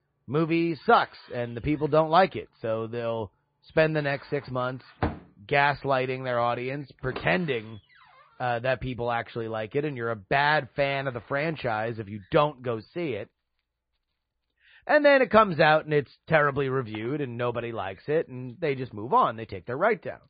movie sucks and the people don't like it. So they'll spend the next six months gaslighting their audience, pretending uh, that people actually like it and you're a bad fan of the franchise if you don't go see it. And then it comes out and it's terribly reviewed and nobody likes it and they just move on. They take their write down.